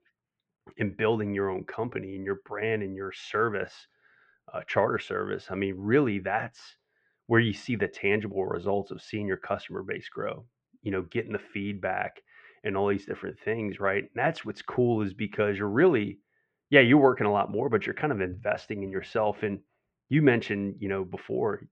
and building your own company and your brand and your service, uh, charter service, I mean, really that's where you see the tangible results of seeing your customer base grow, you know, getting the feedback and all these different things, right? And that's, what's cool is because you're really, yeah, you're working a lot more, but you're kind of investing in yourself and. You mentioned you know before